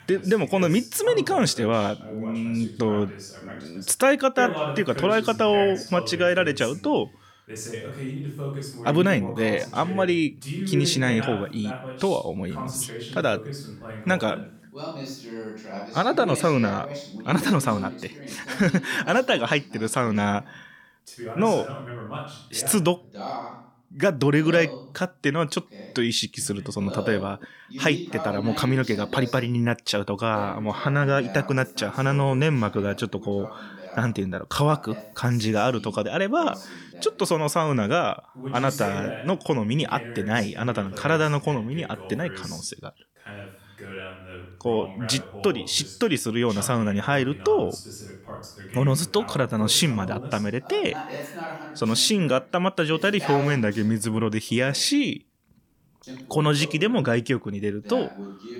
で、でもこの三つ目に関しては、んと、伝え方っていうか捉え方を間違えられちゃうと危ないので、あんまり気にしない方がいいとは思います。ただ、なんか、あなたのサウナ、あなたのサウナって 、あなたが入ってるサウナの湿度がどれぐらいかっていうのはちょっとと意識すると、その、例えば、入ってたらもう髪の毛がパリパリになっちゃうとか、もう鼻が痛くなっちゃう。鼻の粘膜がちょっとこう、なんて言うんだろう、乾く感じがあるとかであれば、ちょっとそのサウナがあなたの好みに合ってない、あなたの体の好みに合ってない可能性がある。こう、じっとり、しっとりするようなサウナに入ると、おのずと体の芯まで温めれて、その芯が温まった状態で表面だけ水風呂で冷やし、この時期でも外気浴に出ると